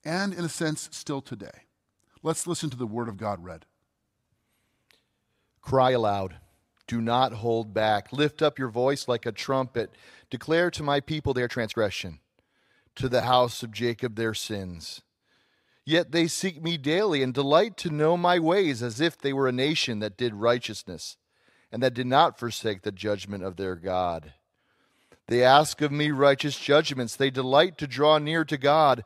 and in a sense still today. Let's listen to the Word of God read. Cry aloud, do not hold back, lift up your voice like a trumpet. Declare to my people their transgression, to the house of Jacob their sins. Yet they seek me daily and delight to know my ways as if they were a nation that did righteousness and that did not forsake the judgment of their God. They ask of me righteous judgments, they delight to draw near to God.